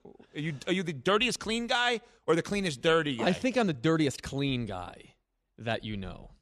are you, are you the dirtiest clean guy or the cleanest dirty? guy? I think I'm the dirtiest clean guy that you know,